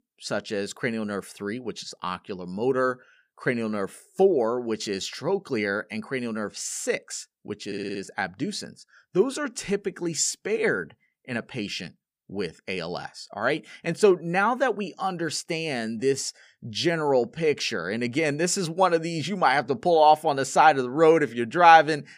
such as cranial nerve 3, which is ocular motor, cranial nerve 4, which is trochlear, and cranial nerve 6, which is abducens, those are typically spared. In a patient with ALS. All right. And so now that we understand this general picture, and again, this is one of these you might have to pull off on the side of the road if you're driving,